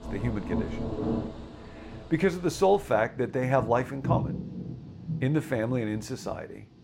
the human condition. Because of the sole fact that they have life in common in the family and in society,